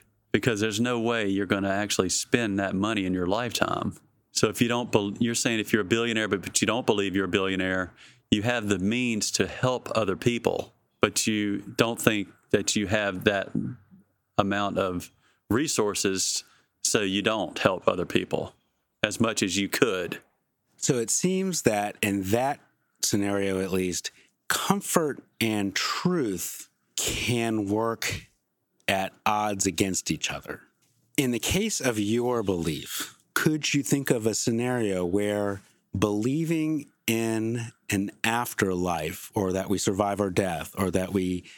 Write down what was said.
because there's no way you're going to actually spend that money in your lifetime. So if you don't, be, you're saying if you're a billionaire, but you don't believe you're a billionaire, you have the means to help other people, but you don't think that you have that amount of resources, so you don't help other people as much as you could. So it seems that in that scenario, at least, comfort and truth can work at odds against each other in the case of your belief. Could you think of a scenario where believing in an afterlife or that we survive our death or that we